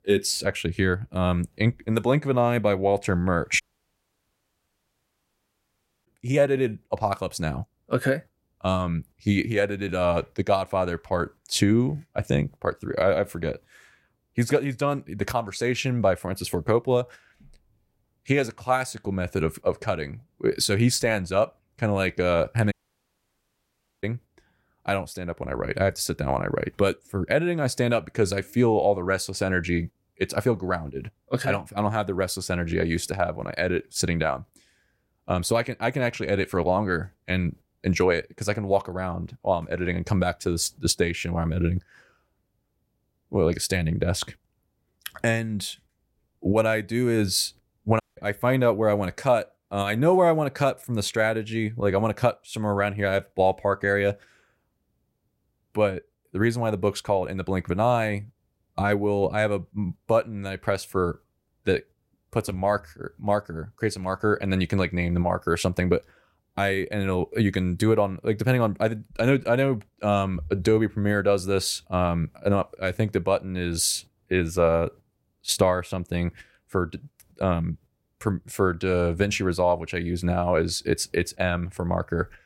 it's actually here um in, in the blink of an eye by walter murch he edited apocalypse now okay um he he edited uh the godfather part two i think part three i, I forget he's got he's done the conversation by francis ford coppola he has a classical method of of cutting so he stands up Kind of like uh, Hemingway writing. I don't stand up when I write. I have to sit down when I write. But for editing, I stand up because I feel all the restless energy. It's I feel grounded. Okay. I don't I don't have the restless energy I used to have when I edit sitting down. Um so I can I can actually edit for longer and enjoy it because I can walk around while I'm editing and come back to the station where I'm editing. Well, like a standing desk. And what I do is when I find out where I want to cut. Uh, I know where I want to cut from the strategy. Like, I want to cut somewhere around here. I have a ballpark area. But the reason why the book's called In the Blink of an Eye, I will, I have a button that I press for that puts a marker, marker, creates a marker, and then you can like name the marker or something. But I, and it'll, you can do it on, like, depending on, I, I know, I know um Adobe Premiere does this. Um, I do I think the button is, is a uh, star something for, um, for DaVinci Resolve, which I use now, is it's it's M for marker.